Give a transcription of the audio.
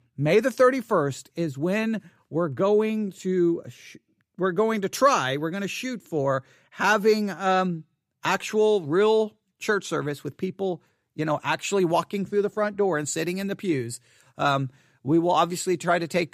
May the 31st is when we're going to sh- we're going to try. We're going to shoot for having um, actual real church service with people. You know, actually walking through the front door and sitting in the pews, um, we will obviously try to